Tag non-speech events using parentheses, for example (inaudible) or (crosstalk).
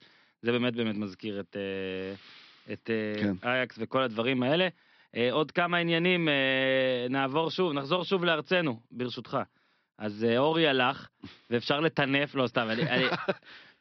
באמת mm-hmm. מזכיר את uh, אייקס uh, כן. וכל הדברים האלה uh, עוד כמה עניינים uh, נעבור שוב נחזור שוב לארצנו ברשותך אז uh, אורי הלך (laughs) ואפשר לטנף לא (לו) סתם. אני... (laughs) (laughs)